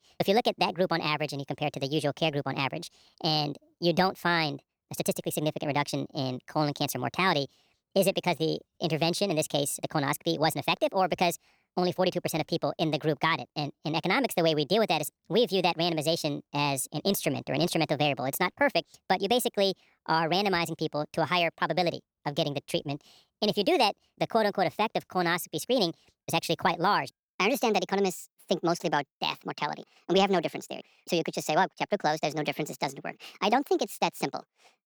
If you look at that group on average and you compare it to the usual care group on average, and you don't find a statistically significant reduction in colon cancer mortality, is it because the Intervention, in this case the colonoscopy, wasn't effective, or because only 42% of people in the group got it. And in economics, the way we deal with that is we view that randomization as an instrument or an instrumental variable. It's not perfect, but you basically are randomizing people to a higher probability of getting the treatment. And if you do that, the quote unquote effect of colonoscopy screening is actually quite large. I understand that economists think mostly about death, mortality, and we have no difference there. So you could just say, well, chapter closed, there's no difference, this doesn't work. I don't think it's that simple.